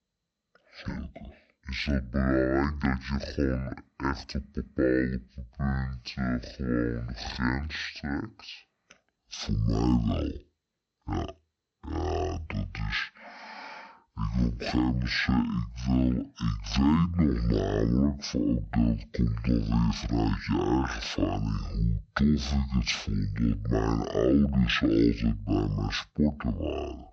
Gelukkig. Is dat belangrijk dat je gewoon echt op bepaalde punten. gewoon de grens trekt? Voor mij wel. Ja, dat is, ik wil op een gegeven moment zeggen, ik, wil, ik weet nog namelijk, ook dat komt dan weer vanuit je eigen ervaring, hoe tof ik het vond dat mijn ouders altijd bij mijn sporten